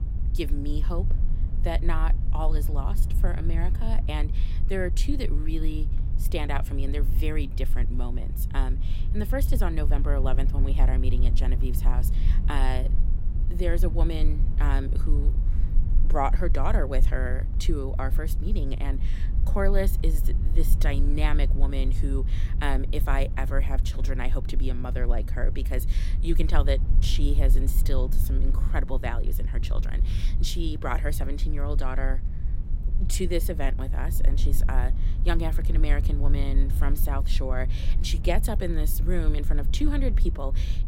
give me hope that not all is lost for America. And there are two that really stand out for me, and they're very different moments. Um, and the first is on November 11th, when we had our meeting at Genevieve's house, uh, there's a woman um, who brought her daughter with her to our first meeting and corliss is this dynamic woman who um, if i ever have children i hope to be a mother like her because you can tell that she has instilled some incredible values in her children and she brought her 17 year old daughter to this event with us and she's a young African American woman from South Shore and she gets up in this room in front of 200 people